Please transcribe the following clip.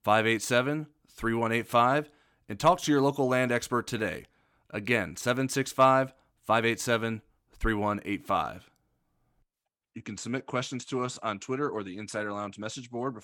3185. And talk to your local land expert today. Again, 765-587-3185. You can submit questions to us on Twitter or the Insider Lounge message board